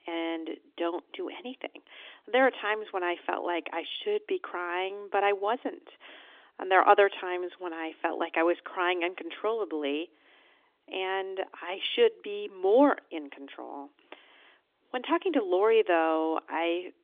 and don't do anything. There are times when I felt like I should be crying, but I wasn't. And there are other times when I felt like I was crying uncontrollably and I should be more in control. When talking to Lori, though, I